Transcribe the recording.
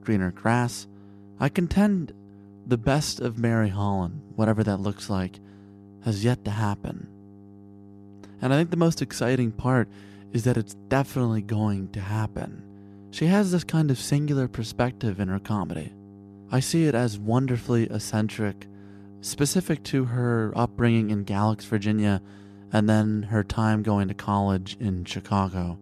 Greener Grass, I contend the best of Mary Holland, whatever that looks like, has yet to happen. And I think the most exciting part is that it's definitely going to happen. She has this kind of singular perspective in her comedy. I see it as wonderfully eccentric, specific to her upbringing in Galax, Virginia, and then her time going to college in Chicago.